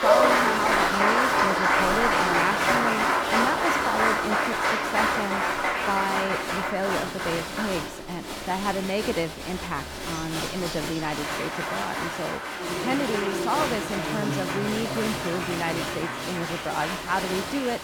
how that news was reported internationally and that was followed in quick succession by the failure of the Bay of Pigs, and that had a negative impact on the image of the United States abroad. And so Kennedy saw this in terms of we need to improve the United States image abroad. How do we do it?